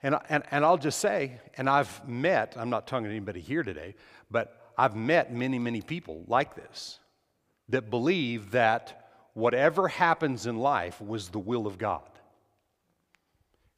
and, and, and i'll just say and i've met i'm not talking to anybody here today but i've met many many people like this that believe that whatever happens in life was the will of god